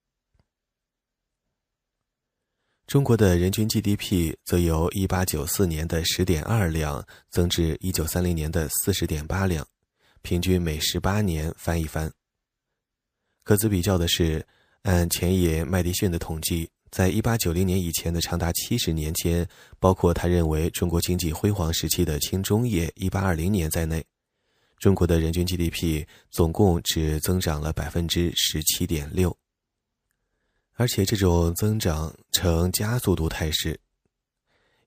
，中国的人均 GDP 则由一八九四年的十点二两增至一九三零年的四十点八两，平均每十八年翻一番。可资比较的是，按前野麦迪逊的统计。在1890年以前的长达70年间，包括他认为中国经济辉煌时期的清中叶 （1820 年）在内，中国的人均 GDP 总共只增长了17.6%，而且这种增长呈加速度态势